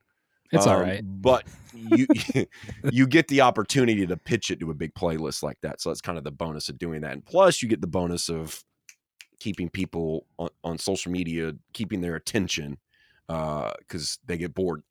It's um, alright. But you you get the opportunity to pitch it to a big playlist like that. So that's kind of the bonus of doing that. And plus, you get the bonus of keeping people on, on social media keeping their attention because uh, they get bored